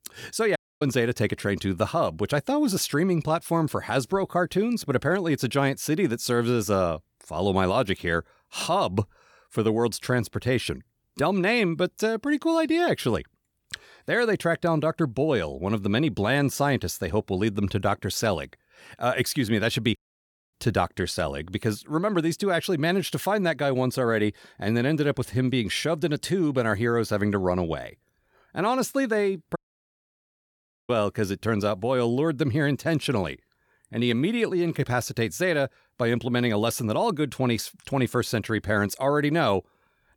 So, yeah, Roe and Zeta take a train to The Hub, which I thought was a streaming platform for Hasbro cartoons, but apparently it's a giant city that serves as a, follow my logic here, hub for the world's transportation. Dumb name, but a pretty cool idea, actually. There they track down Dr. Boyle, one of the many bland scientists they hope will lead them to Dr. Selig. Uh, excuse me, that should be to Dr. Selig, because remember, these two actually managed to find that guy once already, and then ended up with him being shoved in a tube and our heroes having to run away. And honestly, they probably well, because it turns out Boyle lured them here intentionally. And he immediately incapacitates Zeta by implementing a lesson that all good 20, 21st century parents already know